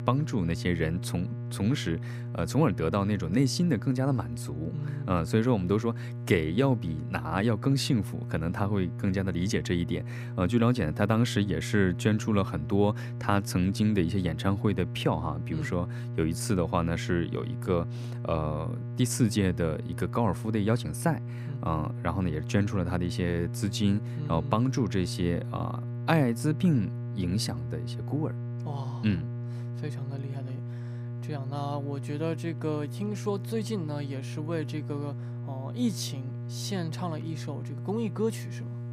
帮助那些人从，从从时，呃，从而得到那种内心的更加的满足，嗯、呃，所以说我们都说给要比拿要更幸福，可能他会更加的理解这一点，呃，据了解呢，他当时也是捐出了很多他曾经的一些演唱会的票、啊，哈，比如说有一次的话呢，是有一个呃第四届的一个高尔夫的邀请赛，嗯、呃，然后呢，也捐出了他的一些资金，然后帮助这些啊。嗯呃艾,艾滋病影响的一些孤儿，哇、哦，嗯，非常的厉害的。这样呢，我觉得这个听说最近呢，也是为这个哦、呃、疫情献唱了一首这个公益歌曲，是吗？嗯